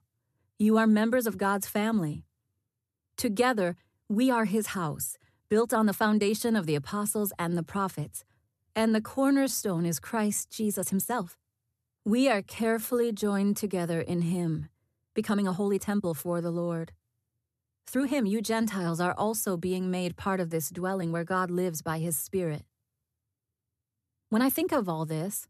You are members of God's family. Together, we are his house, built on the foundation of the apostles and the prophets, and the cornerstone is Christ Jesus himself. We are carefully joined together in him, becoming a holy temple for the Lord. Through him, you Gentiles are also being made part of this dwelling where God lives by his Spirit. When I think of all this,